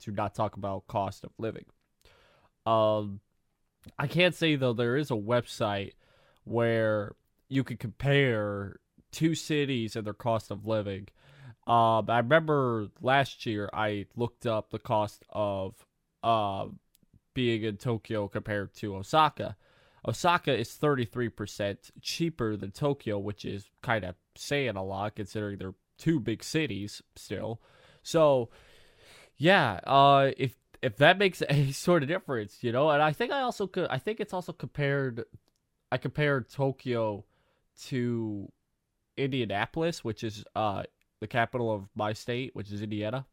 to not talk about cost of living. Um. I can't say though, there is a website where you can compare two cities and their cost of living. Uh, I remember last year I looked up the cost of uh, being in Tokyo compared to Osaka. Osaka is 33% cheaper than Tokyo, which is kind of saying a lot considering they're two big cities still. So, yeah, uh, if. If that makes any sort of difference, you know, and I think I also could, I think it's also compared, I compared Tokyo to Indianapolis, which is uh the capital of my state, which is Indiana.